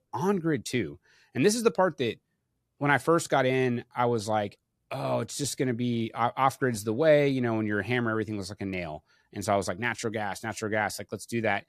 on grid too. And this is the part that, when I first got in, I was like, oh, it's just going to be off grids the way, you know, when you're a hammer, everything looks like a nail. And so I was like, natural gas, natural gas, like let's do that.